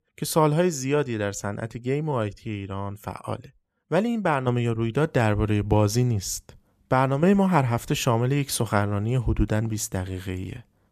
که سالهای زیادی در صنعت گیم و آیتی ایران فعاله ولی این برنامه یا رویداد درباره بازی نیست برنامه ما هر هفته شامل یک سخنرانی حدوداً 20 دقیقه ایه.